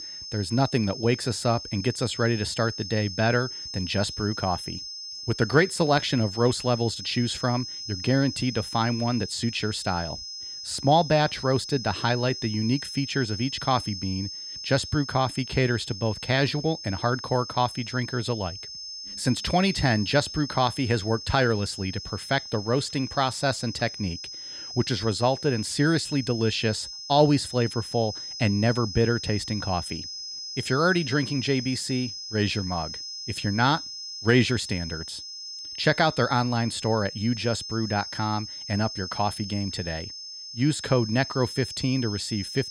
there's nothing that wakes us up and gets us ready to start the day better than Just Brew Coffee. With a great selection of roast levels to choose from, you're guaranteed to find one that suits your style. Small batch roasted to highlight the unique features of each coffee bean, Just Brew Coffee caters to both casual and hardcore coffee drinkers alike. Since 2010, Just Brew Coffee has worked tirelessly to perfect the roasting process and technique, which has resulted in seriously delicious, always flavorful, and never bitter tasting coffee. If you're already drinking JBC, raise your mug. If you're not, raise your standards. Check out their online store at ujustbrew.com and up your coffee game today. Use code NECRO15 to receive